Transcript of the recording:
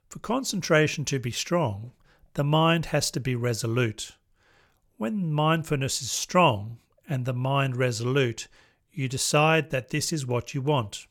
For concentration to be strong, the mind has to be resolute. When mindfulness is strong, and the mind resolute you decide that this is what you want